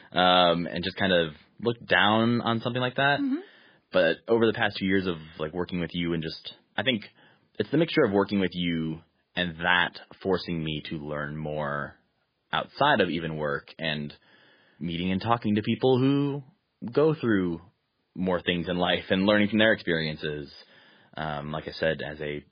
um, and just kind of looked down on something like that. Mm-hmm. But over the past two years of like working with you and just, I think it's the mixture of working with you and that forcing me to learn more outside of even work and meeting and talking to people who go through more things in life and learning from their experiences um, like i said as a